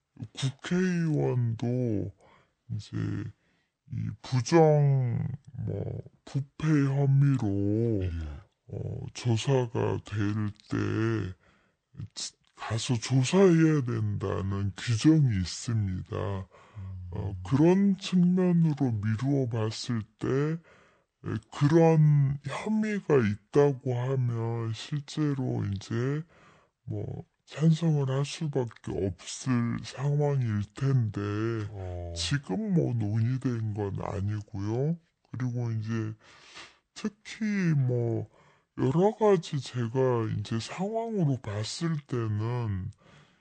국회의원도 이제 이 부정, 뭐, 부패 혐의로 예. 어, 조사가 될 때, 가서 조사해야 된다는 규정이 있습니다. 음. 어, 그런 측면으로 미루어 봤을 때, 그런 혐의가 있다고 하면 실제로 이제 뭐 찬성을 할 수밖에 없을 상황일 텐데, 어. 지금 뭐 논의된 건 아니고요. 그리고 이제 특히 뭐 여러 가지 제가 이제 상황으로 봤을 때는,